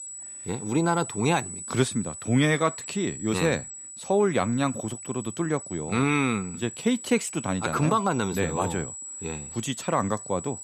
그렇습니다. 그렇습니다. 동해가 특히 요새 네. 서울 양양 고속도로도 뚫렸고요. 음. 이제 KTX도 다니잖아요. 아, 금방 간다면서요? 네, 맞아요. 예. 굳이 차를 안 갖고 와도